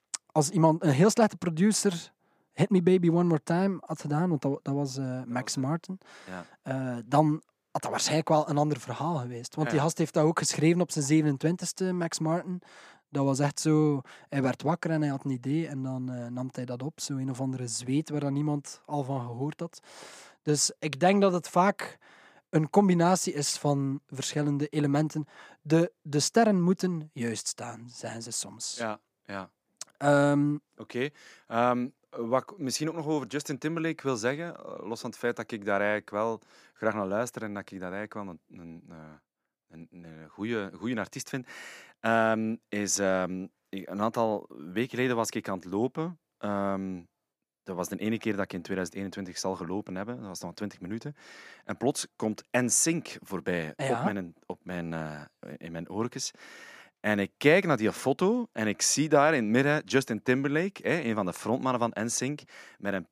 Als iemand een heel slechte producer. Hit Me Baby One More Time, had gedaan, want dat, dat was uh, Max Martin. Ja. Uh, dan had dat waarschijnlijk wel een ander verhaal geweest. Want ja. die gast heeft dat ook geschreven op zijn 27e, Max Martin. Dat was echt zo: hij werd wakker en hij had een idee. En dan uh, nam hij dat op, zo een of andere zweet, waar niemand al van gehoord had. Dus ik denk dat het vaak een combinatie is van verschillende elementen. De, de sterren moeten juist staan, zijn ze soms. Ja, Ja. Um. Oké. Okay. Um, wat ik misschien ook nog over Justin Timberlake wil zeggen, los van het feit dat ik daar eigenlijk wel graag naar luister en dat ik dat eigenlijk wel een, een, een goede artiest vind, um, is um, een aantal weken geleden was ik aan het lopen. Um, dat was de ene keer dat ik in 2021 zal gelopen hebben, dat was dan 20 minuten. En plots komt NSYNC voorbij ja. op mijn, op mijn, uh, in mijn oortjes. En ik kijk naar die foto en ik zie daar in het midden Justin Timberlake, een van de frontmannen van NSYNC, met een